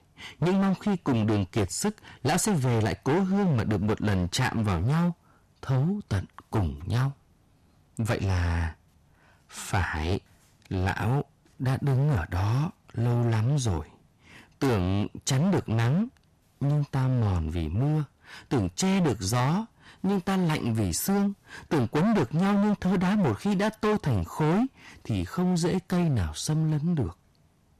những mong khi cùng đường kiệt sức, lão sẽ về lại cố hương mà được một lần chạm vào nhau, thấu tận cùng nhau. Vậy là phải lão đã đứng ở đó lâu lắm rồi. Tưởng chắn được nắng nhưng ta mòn vì mưa, tưởng che được gió nhưng ta lạnh vì xương, tưởng quấn được nhau nhưng thớ đá một khi đã tôi thành khối thì không dễ cây nào xâm lấn được.